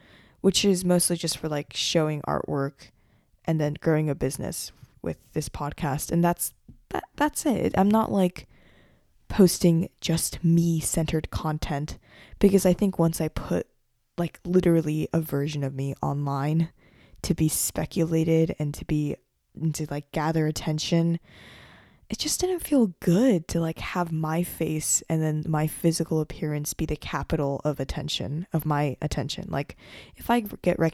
which is mostly just for like showing artwork and then growing a business with this podcast and that's that, that's it i'm not like Posting just me centered content because I think once I put like literally a version of me online to be speculated and to be and to like gather attention, it just didn't feel good to like have my face and then my physical appearance be the capital of attention of my attention. Like, if I get